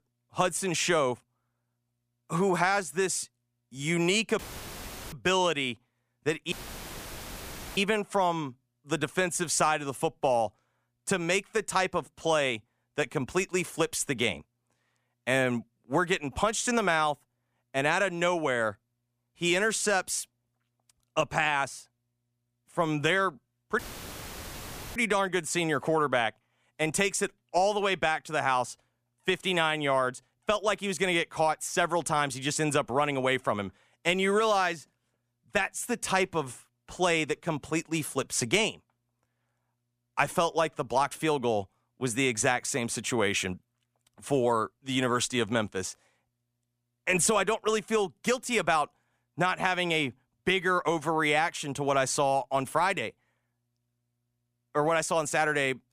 Hudson Shaw, who has this unique ability that even from the defensive side of the football, to make the type of play that completely flips the game. And we're getting punched in the mouth, and out of nowhere, he intercepts a pass from their pretty darn good senior quarterback and takes it all the way back to the house, 59 yards. Felt like he was going to get caught several times. He just ends up running away from him. And you realize that's the type of Play that completely flips a game. I felt like the blocked field goal was the exact same situation for the University of Memphis. And so I don't really feel guilty about not having a bigger overreaction to what I saw on Friday or what I saw on Saturday